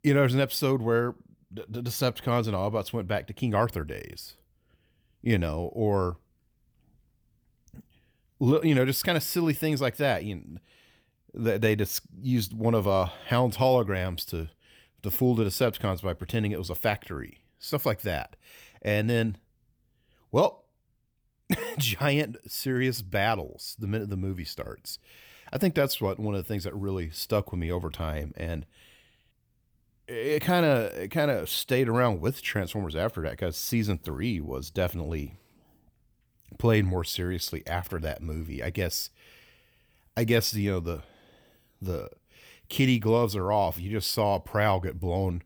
you know, there's an episode where the Decepticons and all went back to King Arthur days, you know, or, you know, just kind of silly things like that. You know, they just used one of a uh, hound's holograms to, to fool the Decepticons by pretending it was a factory, stuff like that. And then, well, giant serious battles. The minute the movie starts, I think that's what one of the things that really stuck with me over time and it kind of, it kind of stayed around with Transformers after that because season three was definitely played more seriously after that movie. I guess, I guess you know the the kitty gloves are off. You just saw a Prowl get blown